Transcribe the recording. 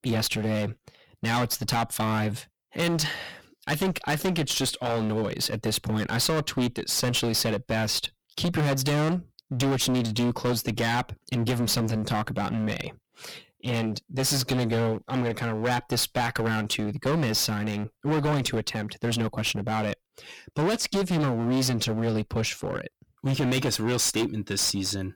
yesterday. Now it's the top five. And I think I think it's just all noise at this point. I saw a tweet that essentially said it best, keep your heads down, do what you need to do, close the gap, and give them something to talk about in May. And this is gonna go, I'm gonna kind of wrap this back around to the Gomez signing. We're going to attempt, there's no question about it. But let's give him a reason to really push for it. We can make a real statement this season, I